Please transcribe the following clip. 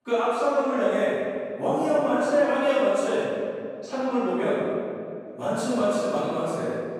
그 압살롬을 향해 왕이여 만세, 왕이여 만세. 사극을 보면 만세, 만세, 만만세.